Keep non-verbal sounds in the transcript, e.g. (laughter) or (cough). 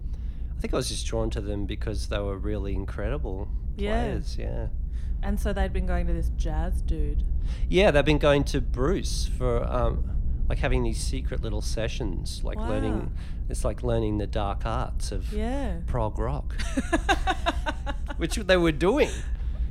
I think I was just drawn to them because they were really incredible players. Yeah, yeah. and so they'd been going to this jazz dude. Yeah, they've been going to Bruce for um, like having these secret little sessions, like wow. learning. It's like learning the dark arts of yeah. prog rock, (laughs) (laughs) which they were doing.